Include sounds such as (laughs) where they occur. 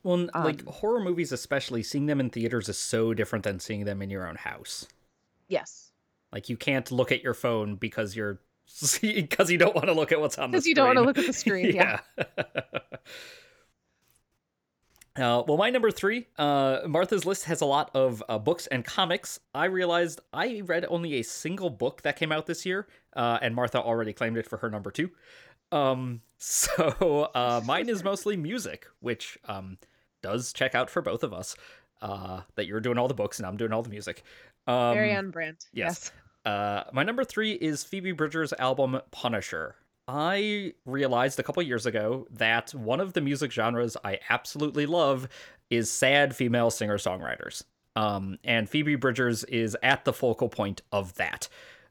well, like um, horror movies, especially seeing them in theaters is so different than seeing them in your own house. Yes. Like you can't look at your phone because you're because you don't want to look at what's on because you screen. don't want to look at the screen. (laughs) yeah. yeah. Uh, well, my number three, uh, Martha's list has a lot of uh, books and comics. I realized I read only a single book that came out this year, uh, and Martha already claimed it for her number two. Um, so uh, (laughs) mine is mostly music, which. Um, does check out for both of us, uh, that you're doing all the books and I'm doing all the music. Marianne um, Brandt. Yes. Yeah. Uh my number three is Phoebe Bridgers' album Punisher. I realized a couple years ago that one of the music genres I absolutely love is sad female singer-songwriters. Um, and Phoebe Bridgers is at the focal point of that.